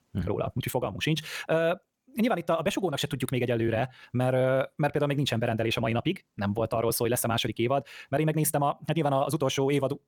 Uh-huh. Róla, úgyhogy fogalmunk sincs. Uh, nyilván itt a besugónak se tudjuk még egy előre, mert, uh, mert például még nincsen berendelés a mai napig nem volt arról szó, hogy lesz-e második évad, mert én megnéztem a, hát nyilván az utolsó évad,